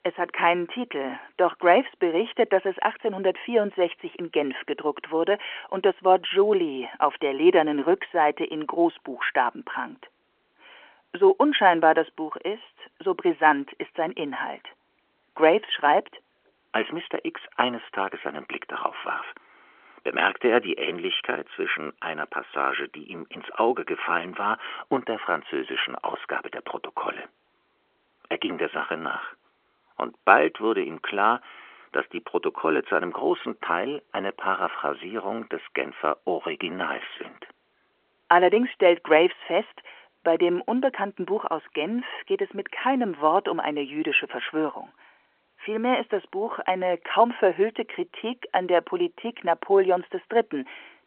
Es hat keinen Titel, doch Graves berichtet, dass es 1864 in Genf gedruckt wurde und das Wort Jolie auf der ledernen Rückseite in Großbuchstaben prangt. So unscheinbar das Buch ist, so brisant ist sein Inhalt. Graves schreibt: Als Mr. X eines Tages einen Blick darauf warf, bemerkte er die Ähnlichkeit zwischen einer Passage, die ihm ins Auge gefallen war, und der französischen Ausgabe der Protokolle. Er ging der Sache nach. Und bald wurde ihm klar, dass die Protokolle zu einem großen Teil eine Paraphrasierung des Genfer Originals sind. Allerdings stellt Graves fest, bei dem unbekannten Buch aus Genf geht es mit keinem Wort um eine jüdische Verschwörung. Vielmehr ist das Buch eine kaum verhüllte Kritik an der Politik Napoleons III., der bis